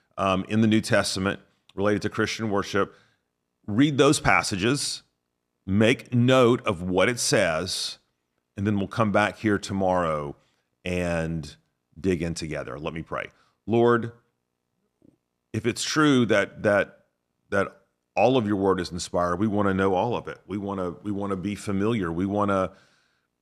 um, in the New Testament related to Christian worship. Read those passages, make note of what it says, and then we'll come back here tomorrow and dig in together. Let me pray. Lord, if it's true that that that all of your word is inspired, we want to know all of it. We want to we want to be familiar. We want to